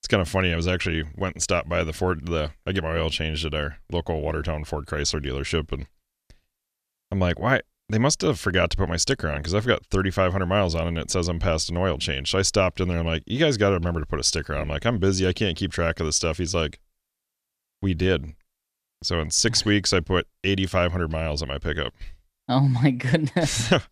It's kind of funny. I was actually went and stopped by the Ford. The I get my oil changed at our local Watertown Ford Chrysler dealership, and I'm like, "Why? They must have forgot to put my sticker on because I've got 3,500 miles on and it says I'm past an oil change." So I stopped in there. And I'm like, "You guys got to remember to put a sticker on." I'm like, "I'm busy. I can't keep track of this stuff." He's like, "We did." So in six weeks, I put 8,500 miles on my pickup. Oh my goodness!